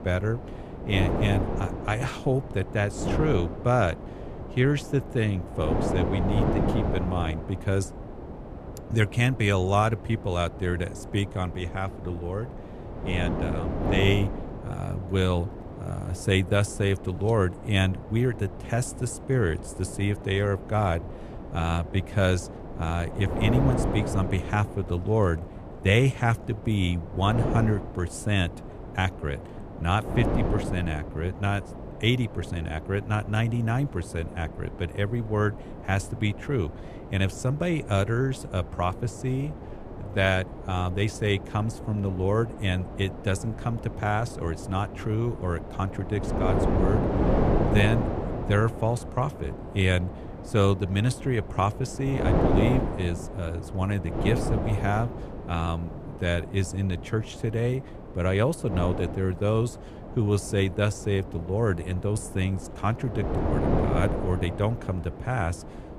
better and I hope that that's true. But here's the thing, folks, that we need to keep in mind because there can be a lot of people out there that speak on behalf of the Lord and they will say, Thus saith the Lord. And we are to test the spirits to see if they are of God because if anyone speaks on behalf of the Lord, they have to be 100% accurate. Not fifty percent accurate, not eighty percent accurate, not ninety nine percent accurate, but every word has to be true. And if somebody utters a prophecy that uh, they say comes from the Lord and it doesn't come to pass, or it's not true, or it contradicts God's word, then they're a false prophet. And so, the ministry of prophecy, I believe, is uh, is one of the gifts that we have um, that is in the church today. But I also know that there are those who will say, Thus saith the Lord, and those things contradict the word of God or they don't come to pass.